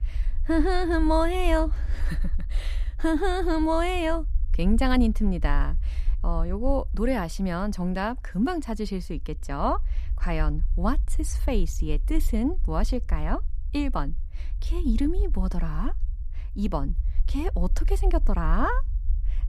흐흐흐, 뭐해요? 흐흐흐, 뭐해요? 굉장한 힌트입니다. 어, 요거, 노래 아시면 정답 금방 찾으실 수 있겠죠? 과연, what's his face? 이의 뜻은 무엇일까요? 1번, 걔 이름이 뭐더라? 2번, 걔 어떻게 생겼더라?